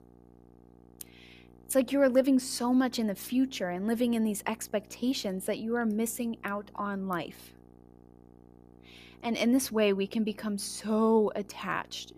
It's like you are living so much in the future and living in these expectations that you are missing out on life. And in this way, we can become so attached